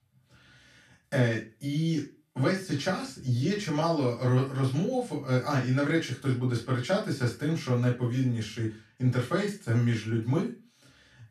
Е, і весь цей час є чимало розмов. Е, а, і навряд чи хтось буде сперечатися з тим, що найповільніший інтерфейс це між людьми,